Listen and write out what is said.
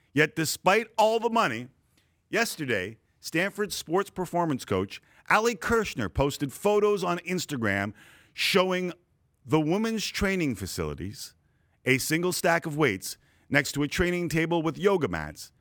yet despite all the money yesterday stanford sports performance coach ali kirschner posted photos on instagram showing the women's training facilities a single stack of weights next to a training table with yoga mats